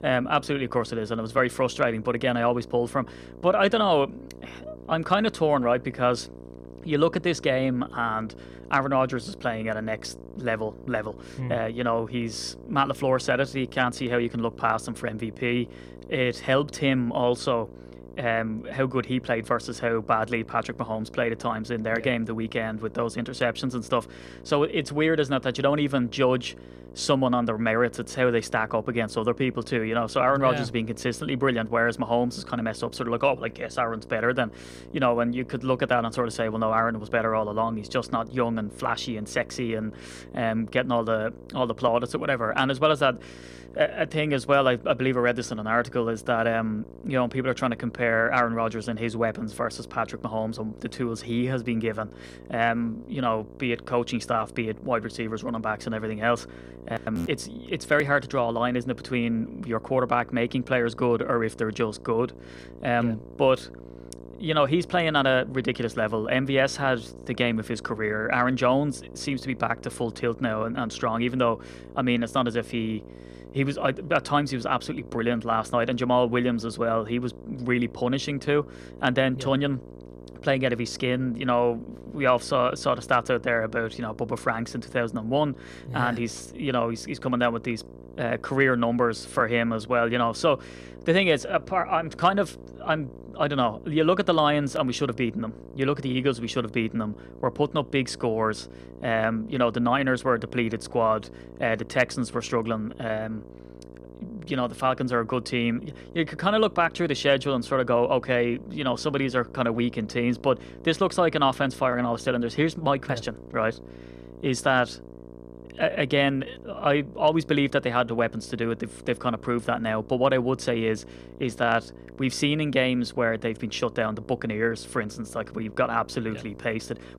Um, absolutely, of course, it is. And it was very frustrating. But again, I always pulled from. But I don't know. I'm kind of torn, right? Because. You look at this game and Aaron Rodgers is playing at a next level level. Mm. Uh, you know, he's... Matt LaFleur said it. He can't see how you can look past him for MVP. It helped him also um, how good he played versus how badly Patrick Mahomes played at times in their yeah. game the weekend with those interceptions and stuff. So it's weird, isn't it, that you don't even judge someone on their merits it's how they stack up against other people too you know so Aaron yeah. Rodgers has been consistently brilliant whereas Mahomes has kind of messed up sort of like oh well, I guess Aaron's better than you know and you could look at that and sort of say well no Aaron was better all along he's just not young and flashy and sexy and um, getting all the all the plaudits or whatever and as well as that a thing as well. I, I believe I read this in an article. Is that um, you know people are trying to compare Aaron Rodgers and his weapons versus Patrick Mahomes and the tools he has been given. Um, you know, be it coaching staff, be it wide receivers, running backs, and everything else. Um, mm. It's it's very hard to draw a line, isn't it, between your quarterback making players good or if they're just good. Um, yeah. But you know he's playing at a ridiculous level. MVS has the game of his career. Aaron Jones seems to be back to full tilt now and, and strong. Even though I mean it's not as if he. He was at times he was absolutely brilliant last night, and Jamal Williams as well. He was really punishing too, and then yeah. Tunyon playing out of his skin. You know, we all saw saw the stats out there about you know Bubba Franks in two thousand and one, yeah. and he's you know he's he's coming down with these uh, career numbers for him as well. You know, so the thing is, apart, I'm kind of. I'm. I don't know. You look at the Lions, and we should have beaten them. You look at the Eagles, we should have beaten them. We're putting up big scores. Um, you know the Niners were a depleted squad. Uh, the Texans were struggling. Um, you know the Falcons are a good team. You could kind of look back through the schedule and sort of go, okay, you know some of these are kind of weak in teams, but this looks like an offense firing all cylinders. Here's my question, yeah. right? Is that Again, I always believed that they had the weapons to do it. They've, they've kind of proved that now. But what I would say is, is that we've seen in games where they've been shut down, the Buccaneers, for instance, like we've got absolutely yeah. pasted.